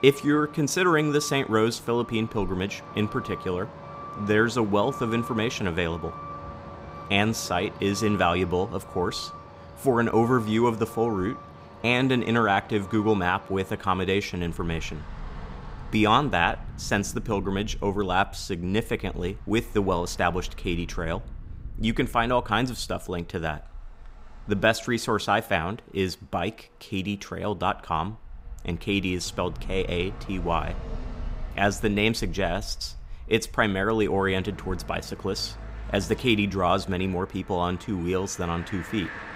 if you're considering the St Rose Philippine pilgrimage in particular there's a wealth of information available and site is invaluable of course for an overview of the full route and an interactive Google map with accommodation information. Beyond that, since the pilgrimage overlaps significantly with the well established Katy Trail, you can find all kinds of stuff linked to that. The best resource I found is bikekatytrail.com, and Katy is spelled K A T Y. As the name suggests, it's primarily oriented towards bicyclists, as the Katy draws many more people on two wheels than on two feet.